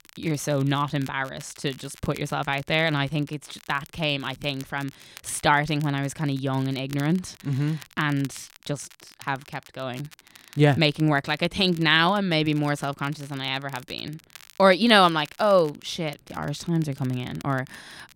you're so not embarrassed to just put yourself out there." And I think it's just, that came, I think, from starting when I was kind of young and ignorant, mm-hmm. and just have kept going, yeah, making work. Like I think now I'm maybe more self conscious than I ever have been. Or, you know, I'm like, oh shit, the Irish times are coming in. Or,